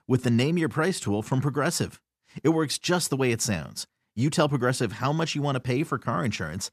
with the Name Your Price tool from Progressive. It works just the way it sounds. You tell Progressive how much you want to pay for car insurance,